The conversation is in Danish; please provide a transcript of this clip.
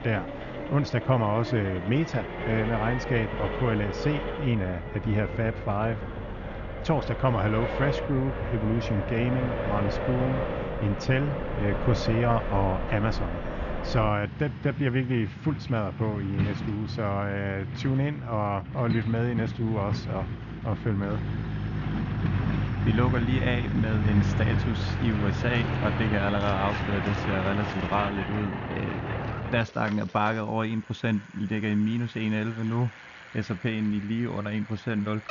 der. Onsdag der kommer også Meta uh, med regnskab og KLAC, en af, af de her Fab 5. Torsdag kommer Hello Fresh Group, Evolution Gaming, Marley Spoon, Intel, Coursera og Amazon. Så der, der bliver virkelig fuld smadret på i næste uge. Så uh, tune ind og, og lyt med i næste uge også og, og følg med. Vi lukker lige af med en status i USA, og det kan allerede afsløre, at det ser relativt rart lidt ud. Nasdaqen øh, er bakket over 1%, det ligger i minus 11 nu. S&P'en i lige under 1%, 0,